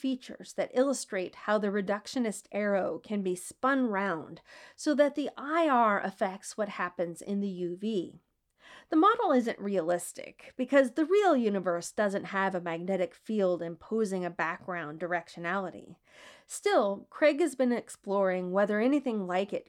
that illustrate how the reductionist arrow can be spun round so that the ir affects what happens in the uv the model isn't realistic because the real universe doesn't have a magnetic field imposing a background directionality still craig has been exploring whether anything like it